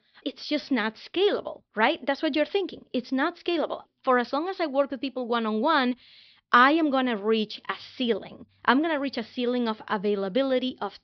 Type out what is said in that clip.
it's just not scalable, right? That's what you're thinking. It's not scalable. For as long as I work with people one on one, I am going to reach a ceiling. I'm going to reach a ceiling of availability, of